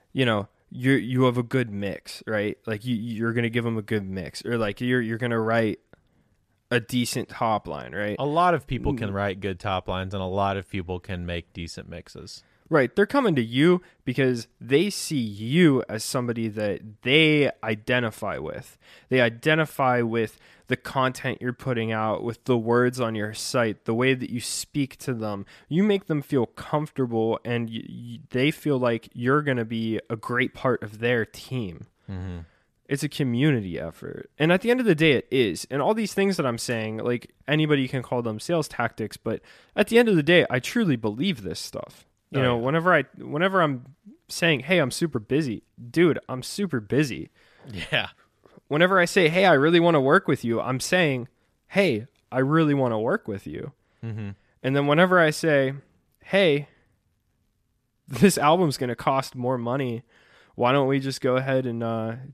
you know you you have a good mix, right? Like you you're gonna give them a good mix, or like you you're gonna write a decent top line, right? A lot of people can write good top lines, and a lot of people can make decent mixes, right? They're coming to you because they see you as somebody that they identify with. They identify with. The content you're putting out, with the words on your site, the way that you speak to them, you make them feel comfortable, and y- y- they feel like you're going to be a great part of their team. Mm-hmm. It's a community effort, and at the end of the day, it is. And all these things that I'm saying, like anybody can call them sales tactics, but at the end of the day, I truly believe this stuff. You oh, know, yeah. whenever I, whenever I'm saying, "Hey, I'm super busy, dude," I'm super busy. Yeah. Whenever I say, hey, I really want to work with you, I'm saying, hey, I really want to work with you. Mm-hmm. And then whenever I say, hey, this album's going to cost more money. Why don't we just go ahead and uh,